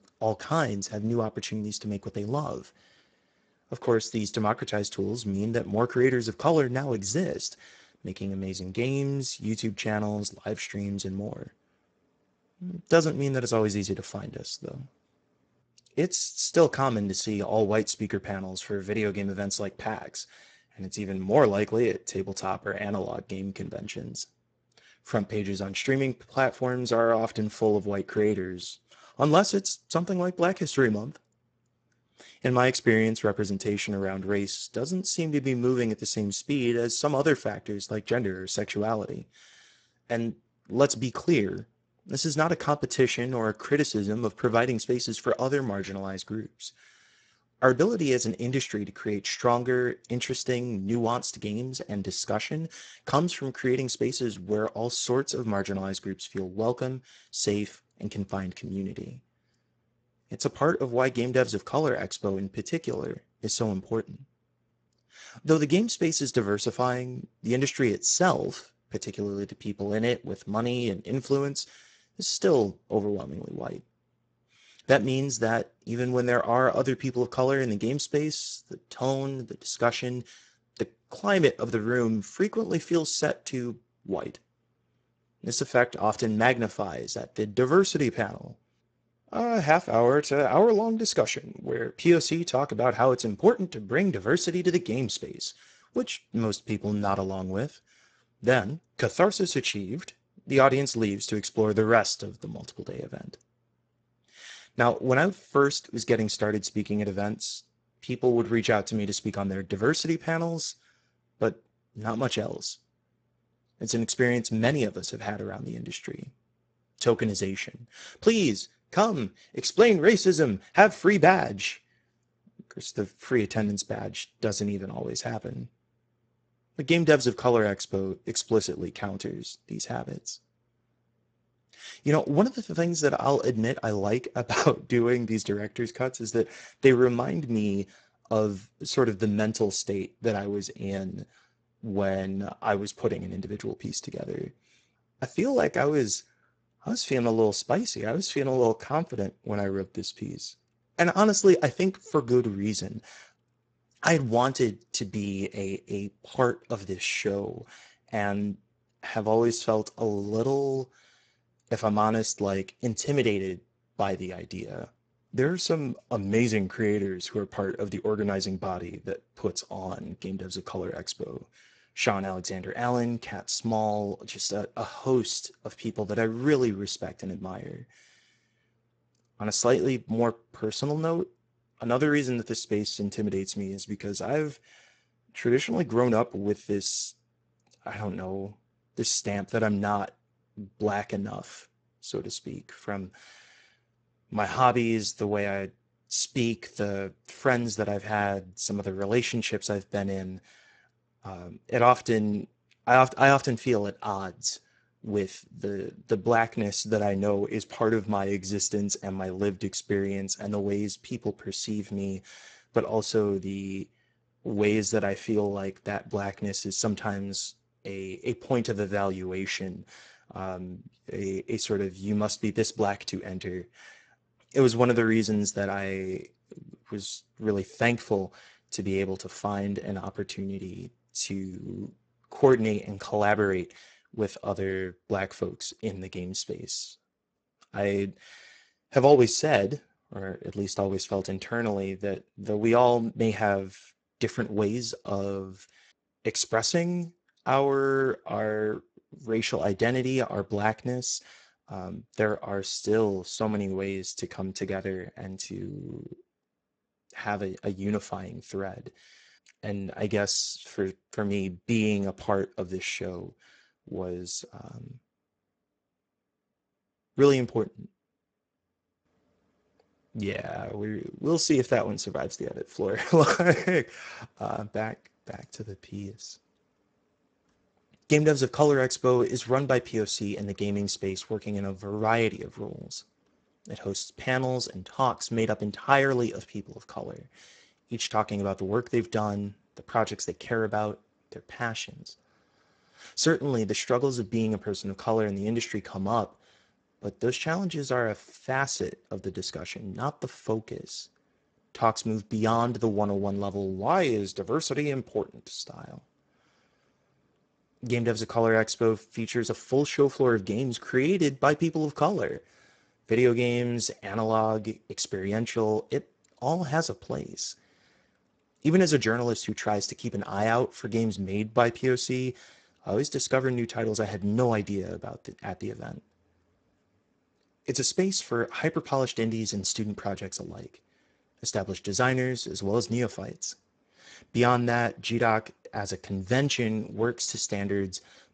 all kinds have new opportunities to make what they love. Of course, these democratized tools mean that more creators of color now exist, making amazing games, YouTube channels, live streams, and more. It doesn't mean that it's always easy to find us, though. It's still common to see all white speaker panels for video game events like PAX, and it's even more likely at tabletop or analog game conventions. Front pages on streaming platforms are often full of white creators, unless it's something like Black History Month. In my experience, representation around race doesn't seem to be moving at the same speed as some other factors like gender or sexuality. And let's be clear, this is not a competition or a criticism of providing spaces for other marginalized groups. Our ability as an industry to create stronger, interesting, nuanced games and discussion comes from creating spaces where all sorts of marginalized groups feel welcome, safe, and can find community. It's a part of why Game Devs of Color Expo in particular is so important. Though the game space is diversifying, the industry itself, particularly the people in it with money and influence, is still overwhelmingly white that means that even when there are other people of color in the game space the tone the discussion the climate of the room frequently feels set to white. this effect often magnifies at the diversity panel a half hour to hour long discussion where poc talk about how it's important to bring diversity to the game space which most people nod along with then catharsis achieved. The audience leaves to explore the rest of the multiple day event. Now, when I first was getting started speaking at events, people would reach out to me to speak on their diversity panels, but not much else. It's an experience many of us have had around the industry. Tokenization. Please come explain racism, have free badge. Of course, the free attendance badge doesn't even always happen but game devs of color expo explicitly counters these habits you know one of the things that i'll admit i like about doing these director's cuts is that they remind me of sort of the mental state that i was in when i was putting an individual piece together i feel like i was i was feeling a little spicy i was feeling a little confident when i wrote this piece and honestly i think for good reason I'd wanted to be a, a part of this show and have always felt a little, if I'm honest, like intimidated by the idea. There are some amazing creators who are part of the organizing body that puts on Game Devs of Color Expo Sean Alexander Allen, Kat Small, just a, a host of people that I really respect and admire. On a slightly more personal note, Another reason that this space intimidates me is because I've traditionally grown up with this, I don't know, this stamp that I'm not black enough, so to speak, from my hobbies, the way I speak, the friends that I've had, some of the relationships I've been in. Um, it often, I, oft- I often feel at odds. With the, the blackness that I know is part of my existence and my lived experience and the ways people perceive me, but also the ways that I feel like that blackness is sometimes a, a point of evaluation, um, a, a sort of you must be this black to enter. It was one of the reasons that I was really thankful to be able to find an opportunity to coordinate and collaborate. With other black folks in the game space. I have always said, or at least always felt internally, that though we all may have different ways of expressing our, our racial identity, our blackness, um, there are still so many ways to come together and to have a, a unifying thread. And I guess for, for me, being a part of this show was um, really important. Yeah, we, we'll see if that one survives the edit floor. uh, back back to the piece. Game Devs of Color Expo is run by POC in the gaming space working in a variety of roles. It hosts panels and talks made up entirely of people of color, each talking about the work they've done, the projects they care about, their passions. Certainly, the struggles of being a person of color in the industry come up, but those challenges are a facet of the discussion, not the focus. Talks move beyond the 101 level, why is diversity important? style. Game Devs of Color Expo features a full show floor of games created by people of color. Video games, analog, experiential, it all has a place. Even as a journalist who tries to keep an eye out for games made by POC, I always discover new titles I had no idea about at the event. It's a space for hyper polished indies and student projects alike, established designers as well as neophytes. Beyond that, GDOC as a convention works to standards